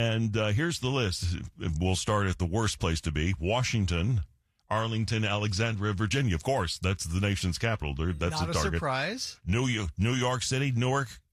uh, here's the list. We'll start at the worst place to be: Washington, Arlington, Alexandria, Virginia. Of course, that's the nation's capital. That's Not a, a target. surprise. New York, New York City, Newark,